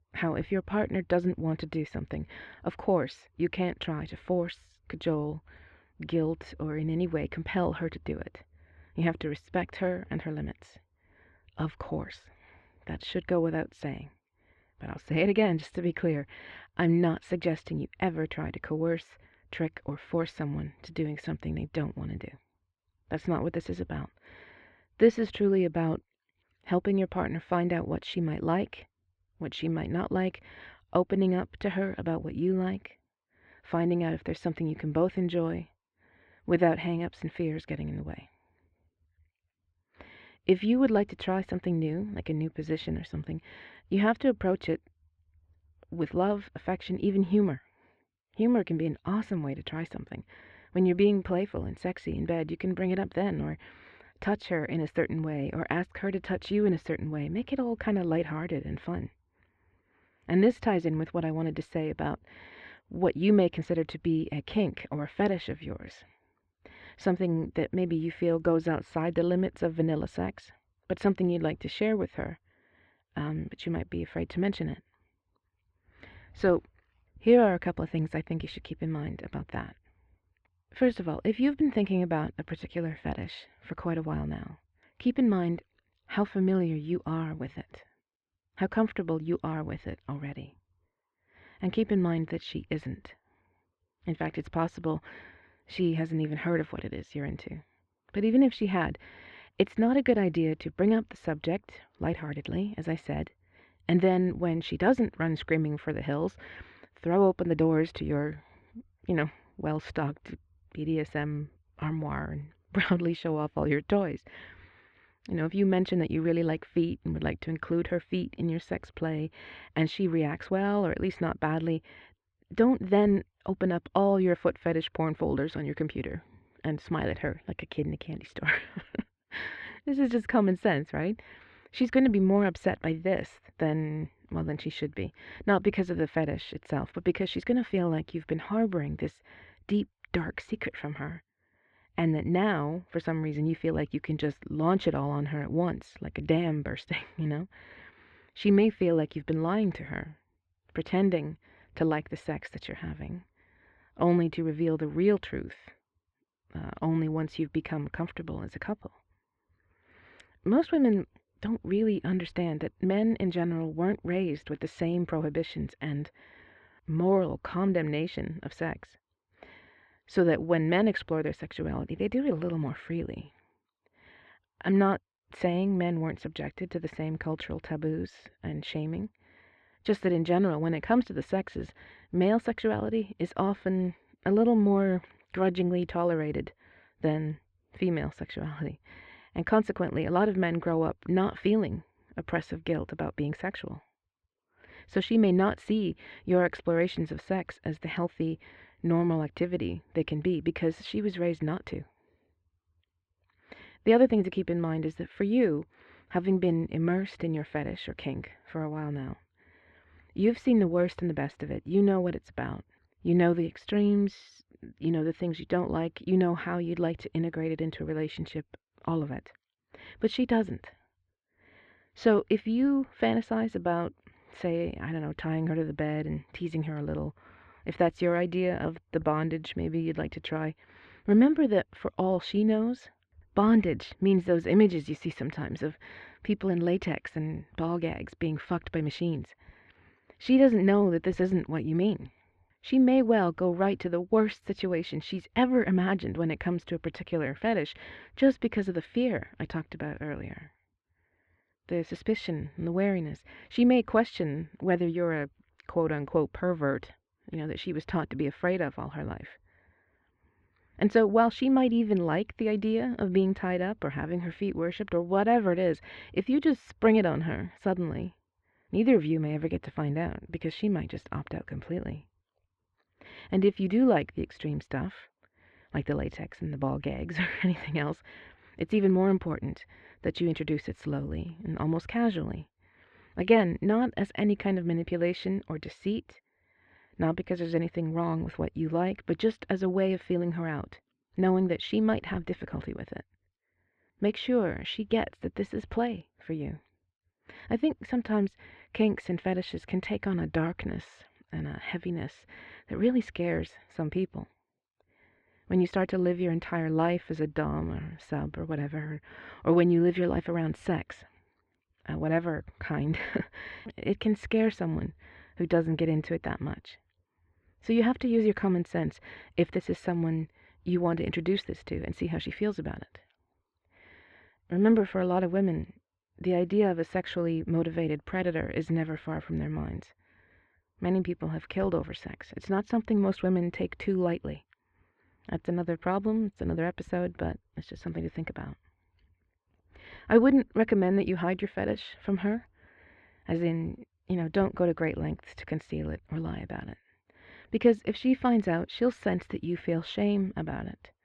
how, if your partner doesn't want to do something, of course, you can't try to force, cajole, guilt, or in any way compel her to do it. You have to respect her and her limits. Of course. That should go without saying. But I'll say it again, just to be clear. I'm not suggesting you ever try to coerce, trick, or force someone to doing something they don't want to do. That's not what this is about. This is truly about helping your partner find out what she might like, what she might not like, opening up to her about what you like, finding out if there's something you can both enjoy without hang ups and fears getting in the way. If you would like to try something new, like a new position or something, you have to approach it with love, affection, even humor. Humor can be an awesome way to try something. When you're being playful and sexy in bed, you can bring it up then, or touch her in a certain way, or ask her to touch you in a certain way. Make it all kind of lighthearted and fun. And this ties in with what I wanted to say about what you may consider to be a kink or a fetish of yours. Something that maybe you feel goes outside the limits of vanilla sex, but something you'd like to share with her, um, but you might be afraid to mention it. So, here are a couple of things I think you should keep in mind about that. First of all, if you've been thinking about a particular fetish for quite a while now, keep in mind how familiar you are with it, how comfortable you are with it already. And keep in mind that she isn't. In fact, it's possible she hasn't even heard of what it is you're into. But even if she had, it's not a good idea to bring up the subject lightheartedly, as I said, and then when she doesn't run screaming for the hills, throw open the doors to your, you know, well stocked. BDSM armoire and proudly show off all your toys. You know, if you mention that you really like feet and would like to include her feet in your sex play and she reacts well or at least not badly, don't then open up all your foot fetish porn folders on your computer and smile at her like a kid in a candy store. This is just common sense, right? She's going to be more upset by this than, well, than she should be. Not because of the fetish itself, but because she's going to feel like you've been harboring this deep, Dark secret from her, and that now, for some reason, you feel like you can just launch it all on her at once, like a dam bursting, you know? She may feel like you've been lying to her, pretending to like the sex that you're having, only to reveal the real truth, uh, only once you've become comfortable as a couple. Most women don't really understand that men in general weren't raised with the same prohibitions and moral condemnation of sex. So, that when men explore their sexuality, they do it a little more freely. I'm not saying men weren't subjected to the same cultural taboos and shaming, just that in general, when it comes to the sexes, male sexuality is often a little more grudgingly tolerated than female sexuality. And consequently, a lot of men grow up not feeling oppressive guilt about being sexual. So, she may not see your explorations of sex as the healthy, Normal activity they can be because she was raised not to. The other thing to keep in mind is that for you, having been immersed in your fetish or kink for a while now, you've seen the worst and the best of it. You know what it's about. You know the extremes. You know the things you don't like. You know how you'd like to integrate it into a relationship. All of it. But she doesn't. So if you fantasize about, say, I don't know, tying her to the bed and teasing her a little if that's your idea of the bondage maybe you'd like to try remember that for all she knows bondage means those images you see sometimes of people in latex and ball gags being fucked by machines she doesn't know that this isn't what you mean she may well go right to the worst situation she's ever imagined when it comes to a particular fetish just because of the fear i talked about earlier the suspicion and the wariness she may question whether you're a "quote unquote pervert" You know, that she was taught to be afraid of all her life. And so, while she might even like the idea of being tied up or having her feet worshipped or whatever it is, if you just spring it on her suddenly, neither of you may ever get to find out because she might just opt out completely. And if you do like the extreme stuff, like the latex and the ball gags or anything else, it's even more important that you introduce it slowly and almost casually. Again, not as any kind of manipulation or deceit. Not because there's anything wrong with what you like, but just as a way of feeling her out, knowing that she might have difficulty with it. Make sure she gets that this is play for you. I think sometimes kinks and fetishes can take on a darkness and a heaviness that really scares some people. When you start to live your entire life as a dom or sub or whatever, or when you live your life around sex, uh, whatever kind, it can scare someone who doesn't get into it that much. So, you have to use your common sense if this is someone you want to introduce this to and see how she feels about it. Remember, for a lot of women, the idea of a sexually motivated predator is never far from their minds. Many people have killed over sex. It's not something most women take too lightly. That's another problem, it's another episode, but it's just something to think about. I wouldn't recommend that you hide your fetish from her, as in, you know, don't go to great lengths to conceal it or lie about it. Because if she finds out, she'll sense that you feel shame about it,